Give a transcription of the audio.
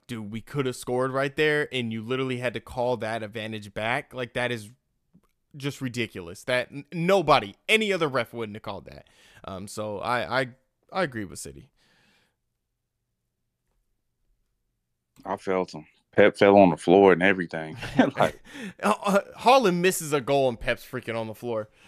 dude we could have scored right there and you literally had to call that advantage back like that is just ridiculous that n- nobody any other ref wouldn't have called that um so i i I agree with city. I felt him. Pep fell on the floor and everything. Harlan <Like. laughs> misses a goal and Pep's freaking on the floor